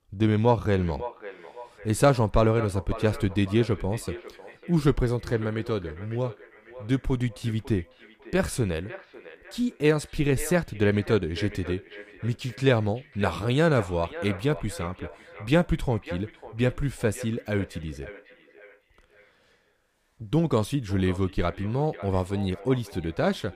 Des mémoires réellement. Et ça, j'en parlerai dans un petit dédié, je pense, où je présenterai ma méthode, moi, de productivité personnelle, qui est inspirée certes de la méthode GTD. Mais qui clairement n'a rien à voir, est bien plus simple, bien plus tranquille, bien plus facile à utiliser. Donc, ensuite, je l'ai évoqué rapidement, on va revenir aux listes de tâches.